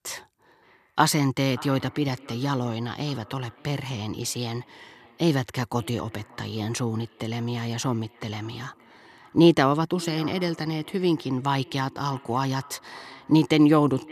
asenteet, joita pidätte jaloina, eivät ole perheen isien, eivätkä kotiopettajien suunnittelemia ja sommittelemia. Niitä ovat usein edeltäneet hyvinkin vaikeat alkuajat. Niiden